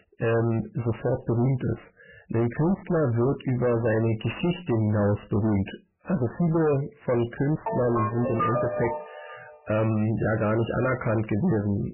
ähm, sofort berühmt ist. Ein Künstler wird über seine Geschichte hinaus berühmt. Also viele von Künstlern sind im Endeffekt ähm, ja gar nicht anerkannt gewesen